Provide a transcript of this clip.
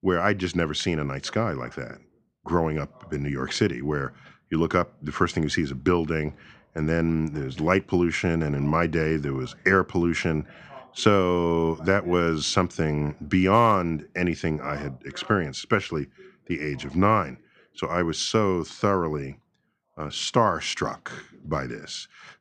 where i'd just never seen a night sky like that growing up in new york city where you look up the first thing you see is a building and then there's light pollution and in my day there was air pollution so that was something beyond anything i had experienced especially the age of nine so i was so thoroughly uh, star struck by this.